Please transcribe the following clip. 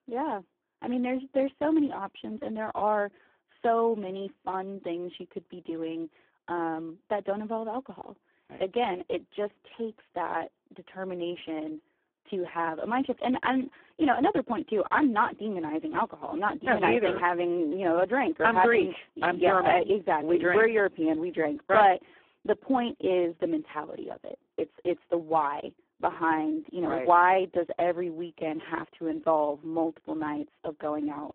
Yeah, I mean, there's there's so many options, and there are so many fun things you could be doing um, that don't involve alcohol. Right. Again, it just takes that determination. To have a mind shift, and and you know another point too. I'm not demonizing alcohol. I'm not demonizing no, having you know a drink or I'm having. i Greek. I'm yeah, German. Exactly. We drink. We're European. We drink. Right. But the point is the mentality of it. It's it's the why behind you know right. why does every weekend have to involve multiple nights of going